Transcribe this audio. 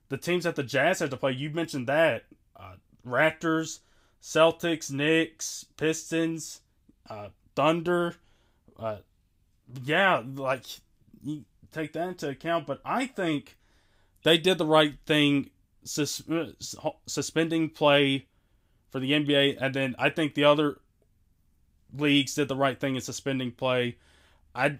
the teams that the Jazz have to play. You mentioned that. Uh, Raptors, Celtics, Knicks, Pistons, uh, Thunder. Uh, yeah, like... You take that into account, but I think they did the right thing, susp- suspending play for the NBA, and then I think the other leagues did the right thing in suspending play. I